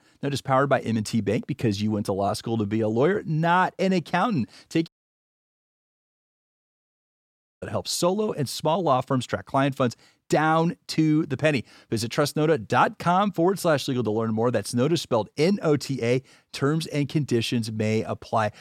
Nota is powered by M&T Bank because you went to law school to be a lawyer, not an accountant. Take that helps solo and small law firms track client funds down to the penny visit trustnota.com forward slash legal to learn more that's notice spelled n-o-t-a terms and conditions may apply